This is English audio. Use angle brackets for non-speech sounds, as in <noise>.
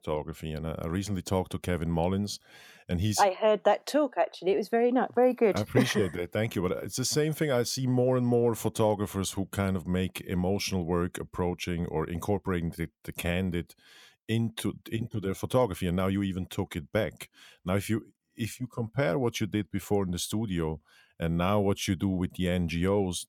And I, I recently talked to Kevin Mullins, and he's. I heard that talk actually. It was very nice, very good. I appreciate <laughs> that Thank you. But it's the same thing. I see more and more photographers who kind of make emotional work, approaching or incorporating the, the candid into into their photography. And now you even took it back. Now, if you. If you compare what you did before in the studio and now what you do with the NGOs,